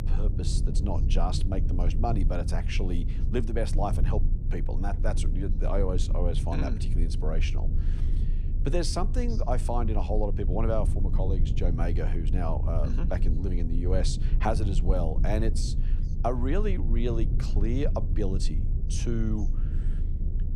purpose that's not just make the most money but it's actually live the best life and help people and that, that's I always always find mm. that particularly inspirational. But there's something i find in a whole lot of people one of our former colleagues joe mega who's now uh, mm-hmm. back in living in the us has it as well and it's a really really clear ability to